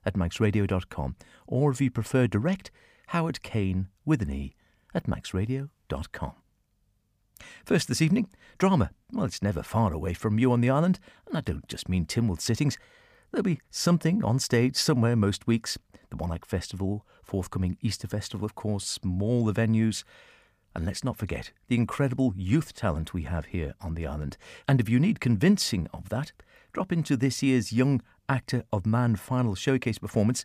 at maxradio.com, or if you prefer direct, Howard Kane with an e at maxradio.com. First this evening, drama. Well, it's never far away from you on the island, and I don't just mean Timewell Sittings. There'll be something on stage somewhere most weeks. The Monarch Festival, forthcoming Easter Festival, of course, smaller venues. And let's not forget the incredible youth talent we have here on the island. And if you need convincing of that, drop into this year's Young Actor of Man Final Showcase performance